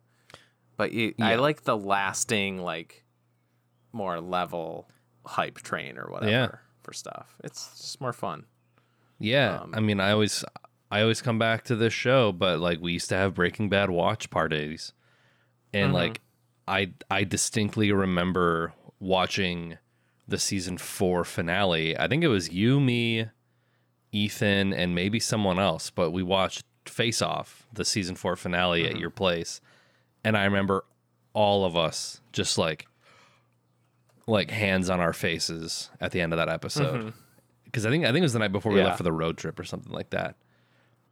but you, yeah. I like the lasting like more level hype train or whatever yeah. for stuff. It's just more fun. Yeah, um, I mean, I always, I always come back to this show. But like we used to have Breaking Bad watch parties, and mm-hmm. like I, I distinctly remember watching the season four finale. I think it was you, me. Ethan and maybe someone else, but we watched Face Off, the season four finale mm-hmm. at your place. And I remember all of us just like, like hands on our faces at the end of that episode. Mm-hmm. Cause I think, I think it was the night before we yeah. left for the road trip or something like that.